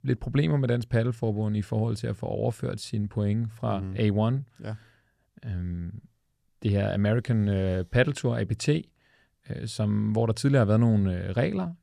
lidt problemer med Dansk Paddelforbund i forhold til at få overført sine point fra mm-hmm. A1. Ja. Øhm, det her American øh, Tour APT, som, hvor der tidligere har været nogle regler